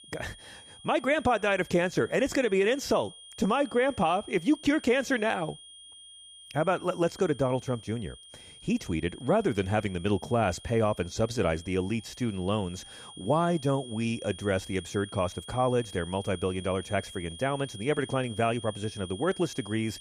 my grandpa died of cancer, and it's going to be an insult to my grandpa if you cure cancer now. How about let, let's go to Donald Trump Jr.? He tweeted Rather than having the middle class pay off and subsidize the elite student loans, why don't we address the absurd cost of college, their multi billion dollar tax free endowments, and the ever declining value proposition of the worthless degrees